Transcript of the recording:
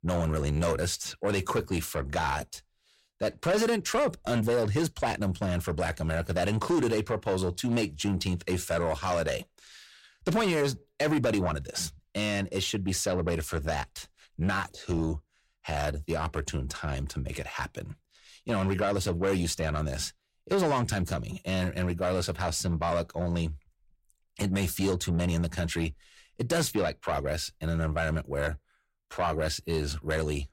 no one really noticed or they quickly forgot that President Trump unveiled his platinum plan for Black America that included a proposal to make Juneteenth a federal holiday. The point here is everybody wanted this, and it should be celebrated for that. Not who had the opportune time to make it happen, you know. And regardless of where you stand on this, it was a long time coming. And and regardless of how symbolic only it may feel to many in the country, it does feel like progress in an environment where progress is rarely